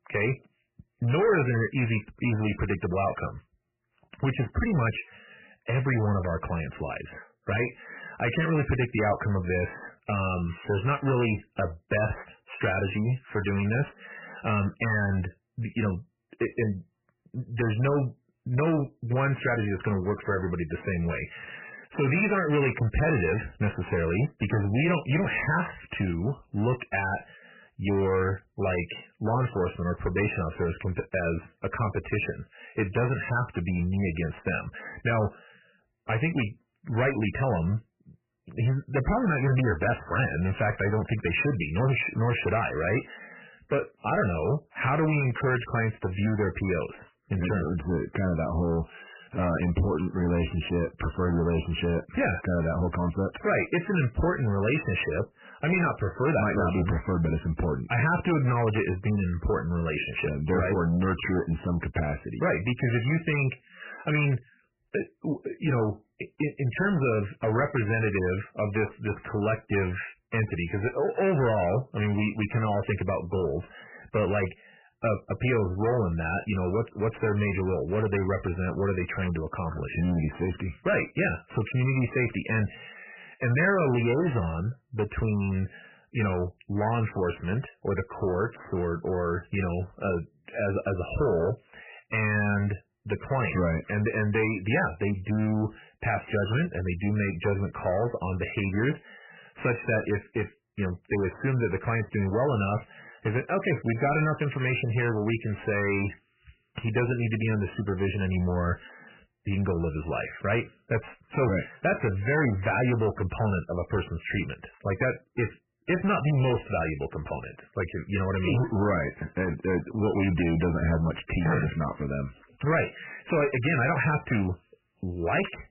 okay? Nor is it an easy, easily predictable outcome, which is pretty much every one of our clients' lives right i can't really predict the outcome of this um, there's not really a best strategy for doing this um, and the, you know it, and there's no no one strategy that's going to work for everybody the same way so these aren't really competitive necessarily because we don't you don't have to look at your like law enforcement or probation officers as, comp- as a competition it doesn't have to be me against them now I think we rightly tell them, they're probably not going to be your best friend. In fact, I don't think they should be, nor sh- nor should I. Right? But I don't know. How do we encourage clients to view their POs in terms? It's a, kind of that whole uh, important relationship, preferred relationship. Yeah, kind of that whole concept. Right. It's an important relationship. I may not prefer that. Might person. not be preferred, but it's important. I have to acknowledge it as being an important relationship. And therefore, right? nurture it in some capacity. Right. Because if you think, I mean. You know, in, in terms of a representative of this this collective entity, because overall, I mean, we we can all think about goals, but like a, a PO's role in that, you know, what's what's their major role? What do they represent? What are they trying to accomplish? Community safety, right? Yeah, so community safety, and and they're a liaison between, you know, law enforcement or the courts or or you know, uh, as as a whole, and. The client, right, and and they, yeah, they do pass judgment and they do make judgment calls on behaviors, such that if if you know they assume that the client's doing well enough, they say, okay, we've got enough information here where we can say he doesn't need to be under supervision anymore. He can go live his life, right? That's so right. that's a very valuable component of a person's treatment, like that. If if not the most valuable component, like you know what I mean, right? So, uh, uh, what we do doesn't have much teeth if not for them right so again i don't have to like